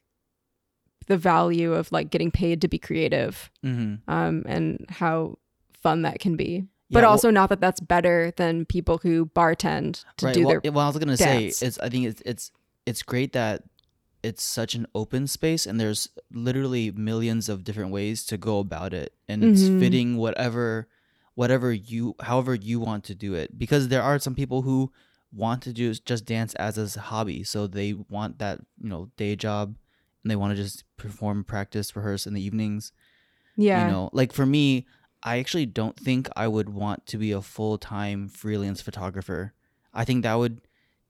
the value of like getting paid to be creative, mm-hmm. um, and how fun that can be, but yeah, also well, not that that's better than people who bartend to right. do well, their well. I was gonna dance. say, it's, I think, it's, it's, it's great that it's such an open space and there's literally millions of different ways to go about it and mm-hmm. it's fitting whatever whatever you however you want to do it because there are some people who want to do just dance as a hobby so they want that you know day job and they want to just perform practice rehearse in the evenings Yeah, you know like for me i actually don't think i would want to be a full-time freelance photographer i think that would